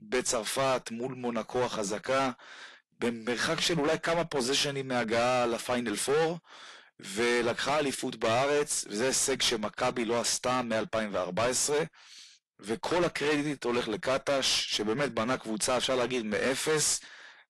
בצרפת מול מונקו החזקה במרחק של אולי כמה פוזיישנים מהגעה לפיינל פור ולקחה אליפות בארץ, וזה הישג שמכבי לא עשתה מ-2014 וכל הקרדיט הולך לקטש, שבאמת בנה קבוצה אפשר להגיד מ-0